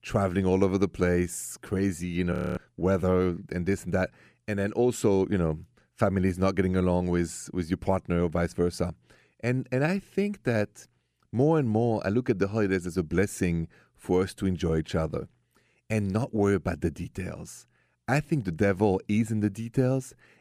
Traveling all over the place, crazy, you know, weather and this and that. And then also, you know, families not getting along with, with your partner or vice versa. And, and I think that more and more I look at the holidays as a blessing for us to enjoy each other and not worry about the details. I think the devil is in the details